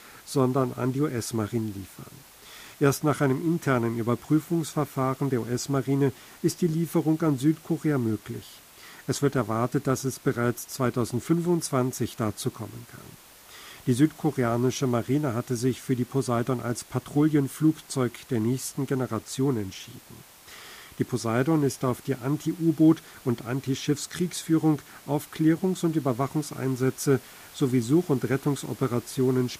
sondern an die US-Marine liefern. Erst nach einem internen Überprüfungsverfahren der US-Marine ist die Lieferung an Südkorea möglich. Es wird erwartet, dass es bereits 2025 dazu kommen kann. Die südkoreanische Marine hatte sich für die Poseidon als Patrouillenflugzeug der nächsten Generation entschieden. Die Poseidon ist auf die Anti U-Boot und Anti-Schiffskriegsführung, Aufklärungs- und Überwachungseinsätze sowie Such- und Rettungsoperationen